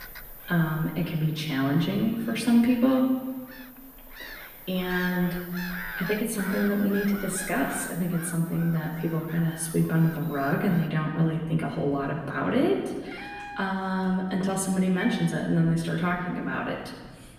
Um, it can be challenging for some people. And I think it's something that we need to discuss. I think it's something that people kind of sweep under the rug and they don't really think a whole lot about it um, until somebody mentions it and then they start talking about it.